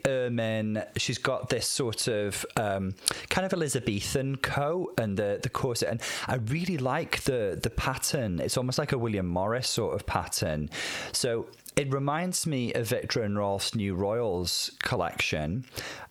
ermine, she's got this sort of um, kind of Elizabethan coat and the the corset. And I really like the the pattern. It's almost like a William Morris sort of pattern. So it reminds me of Victor and Rolf's New Royals collection